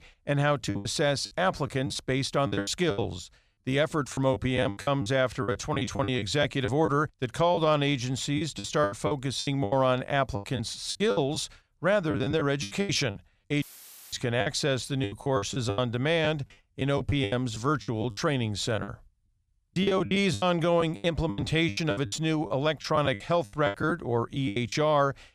and how to assess applicants based on their skills. The effort from OPM comes after a 2020 executive order that called on agencies to start focusing more on applicants' skills rather than their education. Agencies can access the new courses on demand in OPM's virtual training center. DoD's ongoing implementation of its new Electronic Health Record, or EHR,